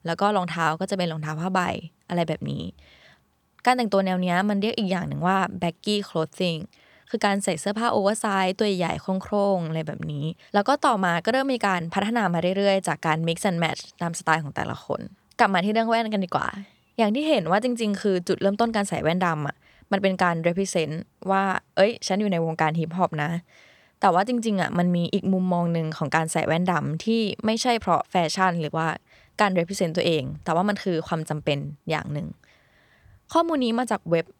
แล้วก็รองเท้าก็จะเป็นรอ,องเท้าผ้าใบอะไรแบบนี้การแต่งตัวแนวนี้มันเรียกอีกอย่างหนึ่งว่า backy clothing คือการใส่เสื้อผ้าโอเวอร์ไซส์ตัวใหญ่โคร่งๆอะไรแบบนี้แล้วก็ต่อมาก็เริ่มมีการพัฒนาม,มาเรื่อยๆจากการ mix and match ตามสไตล์ของแต่ละคนกลับมาที่เรื่องแว่นกันดีกว่าอย่างที่เห็นว่าจริงๆคือจุดเริ่มต้นการใส่แว่นดำอ่ะมันเป็นการ represent ว่าเอ้ยฉันอยู่ในวงการฮิปฮอปนะแต่ว่าจริงๆอ่ะมันมีอีกมุมมองหนึ่งของการใส่แว่นดำที่ไม่ใช่เพราะแฟชั่นหรือว่าการเซนตัวเองแต่ว่ามันคือความจําเป็นอย่างหนึ่งข้อมูลนี้มาจากเว็บ